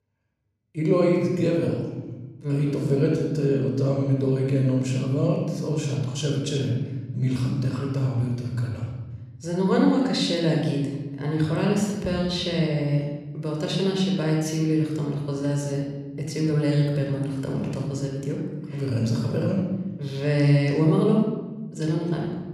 אילו לא היית גבר, mm-hmm. היית עוברת את אותם מדורי גיהנום שעברת, או שאת חושבת שמלחמתך הייתה הרבה יותר קלה? זה נורא נורא קשה להגיד. אני יכולה לספר שבאותה שנה שבה הציעו לי לחתום על החוזה הזה, הציעו גם לאריק ברמן לחתום על אותו חוזה בדיוק. חברים זה חברים. והוא אמר לא, זה לא נראה לו.